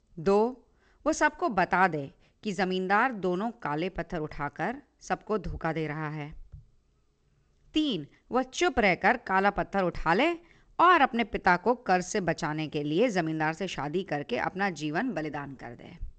दो वह सबको बता दे कि जमींदार दोनों काले पत्थर उठाकर सबको धोखा दे रहा है तीन वह चुप रहकर काला पत्थर उठा ले और अपने पिता को कर्ज से बचाने के लिए जमींदार से शादी करके अपना जीवन बलिदान कर दे